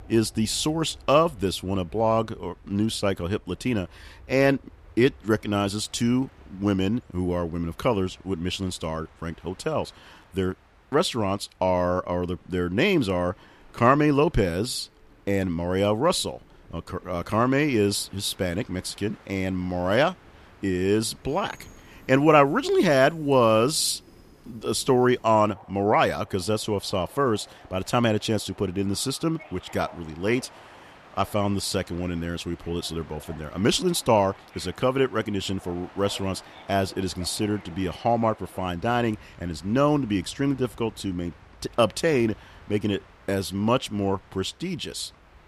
is the source of this one, a blog or news cycle. Hip Latina, and it recognizes two women who are women of colors with Michelin star ranked hotels. Their restaurants are, or the, their names are, Carme Lopez and Maria Russell. Uh, Car- uh, Carme is Hispanic Mexican, and Maria is Black. And what I originally had was. The story on Mariah because that's who I saw first. By the time I had a chance to put it in the system, which got really late, I found the second one in there, so we pulled it, so they're both in there. A Michelin star is a coveted recognition for restaurants as it is considered to be a hallmark for fine dining and is known to be extremely difficult to, make, to obtain, making it as much more prestigious.